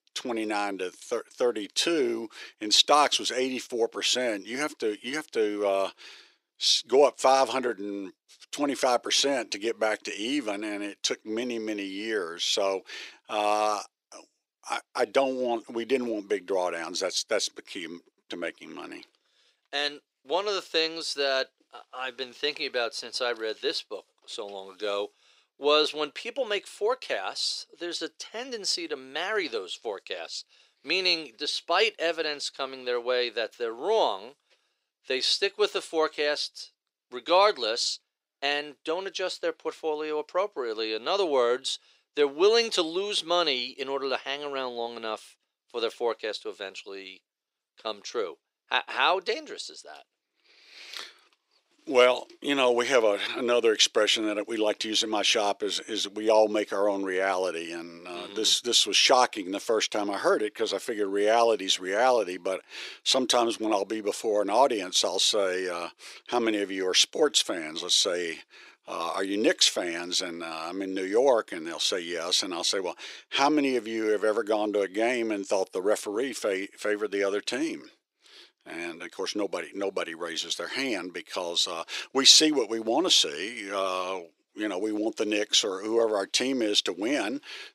29 to thir- 32 in stocks was 84%, you have to, you have to, uh, go up 525% to get back to even, and it took many, many years. So, uh, i don't want we didn't want big drawdowns that's that's the key to making money and one of the things that i've been thinking about since i read this book so long ago was when people make forecasts there's a tendency to marry those forecasts meaning despite evidence coming their way that they're wrong they stick with the forecast regardless and don't adjust their portfolio appropriately in other words they're willing to lose money in order to hang around long enough for their forecast to eventually come true. How, how dangerous is that? Well, you know, we have a, another expression that we like to use in my shop is is we all make our own reality. And uh, mm-hmm. this this was shocking the first time I heard it because I figured reality's reality. But sometimes when I'll be before an audience, I'll say, uh, "How many of you are sports fans?" Let's say. Uh, Are you Knicks fans? And uh, I'm in New York, and they'll say yes. And I'll say, well, how many of you have ever gone to a game and thought the referee favored the other team? And of course, nobody nobody raises their hand because uh, we see what we want to see. you know, we want the Knicks or whoever our team is to win,